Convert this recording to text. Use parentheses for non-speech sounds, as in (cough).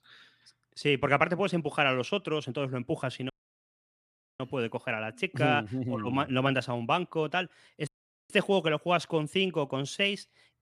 Sí, porque aparte puedes empujar a los otros, entonces lo empujas y no puede coger a la chica, (laughs) o lo mandas a un banco, tal. Este juego que lo juegas con 5, con 6,